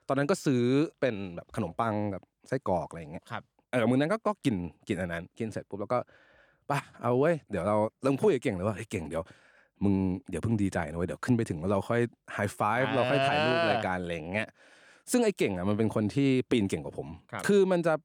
ตอนนั้นก็ซื้อเป็นแบบขนมปังแบบไส้กรอกอะไรอย่างเงี้ยเออมึงนั้นก็กกินกินอันนั้นกินเสร็จปุ๊บแล้วก็ป่ะเอาไว้เดี๋ยวเราล่งพูดกับเก่งลยว่าเฮ้เก่งเดี๋ยวมึงเดี๋ยวเพิ่งดีใจนะว้เดี๋ยวขึ้นไปถึงเราค่อยไฮไฟฟ์เราค่อยถ่ายรูปรายการเล่งเงี้ยซึ่งไอ้เก่งอ่ะมันจะ